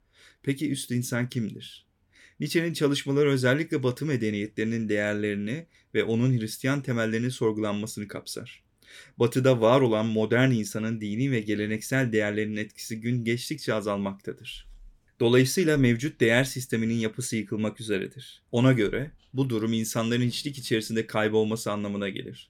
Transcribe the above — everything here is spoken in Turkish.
Peki üst insan kimdir? Nietzsche'nin çalışmaları özellikle Batı medeniyetlerinin değerlerini ve onun Hristiyan temellerini sorgulanmasını kapsar. Batı'da var olan modern insanın dini ve geleneksel değerlerinin etkisi gün geçtikçe azalmaktadır. Dolayısıyla mevcut değer sisteminin yapısı yıkılmak üzeredir. Ona göre bu durum insanların içlik içerisinde kaybolması anlamına gelir